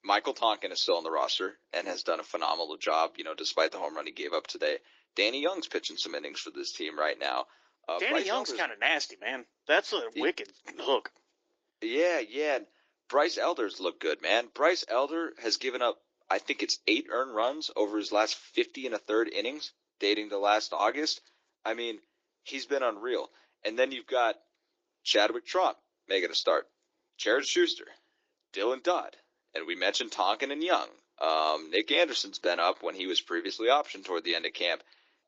Michael Tonkin is still on the roster and has done a phenomenal job, you know, despite the home run he gave up today. Danny Young's pitching some innings for this team right now. Uh, Danny Bryce Young's kind of nasty, man. That's a wicked he, hook. Yeah, yeah. And Bryce Elders look good, man. Bryce Elder has given up, I think it's eight earned runs over his last 50 and a third innings dating to last August. I mean, he's been unreal. And then you've got Chadwick Trump making a start, Jared Schuster, Dylan Dodd. And we mentioned Tonkin and Young. Um, Nick Anderson's been up when he was previously optioned toward the end of camp.